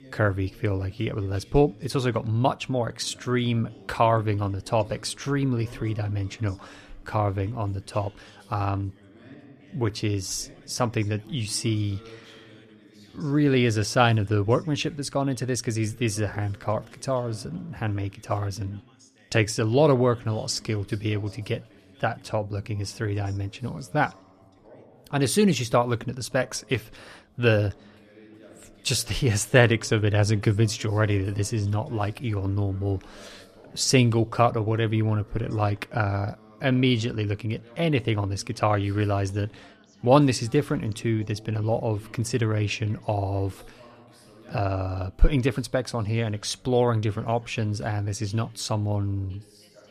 curvy feel like you get with a Les Paul. It's also got much more extreme carving on the top, extremely three dimensional carving on the top. um, which is something that you see really is a sign of the workmanship that's gone into this because these, these are hand carved guitars and handmade guitars and takes a lot of work and a lot of skill to be able to get that top looking as three dimensional as that and as soon as you start looking at the specs if the just the aesthetics of it hasn't convinced you already that this is not like your normal single cut or whatever you want to put it like uh, immediately looking at anything on this guitar you realize that one this is different and two there's been a lot of consideration of uh, putting different specs on here and exploring different options and this is not someone